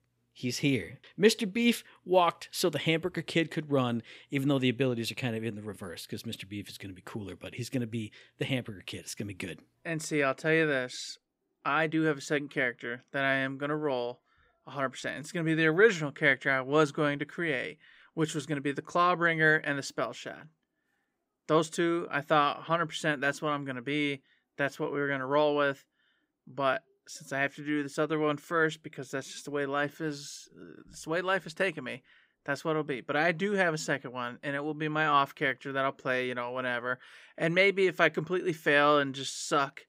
He's here. Mr. Beef walked so the Hamburger Kid could run, even though the abilities are kind of in the reverse because Mr. Beef is going to be cooler, but he's going to be the Hamburger Kid. It's going to be good. And see, I'll tell you this I do have a second character that I am going to roll 100%. It's going to be the original character I was going to create which was going to be the clawbringer and the Spellshad. Those two I thought 100% that's what I'm going to be, that's what we were going to roll with. But since I have to do this other one first because that's just the way life is, that's The way life is taking me, that's what it'll be. But I do have a second one and it will be my off character that I'll play, you know, whatever. And maybe if I completely fail and just suck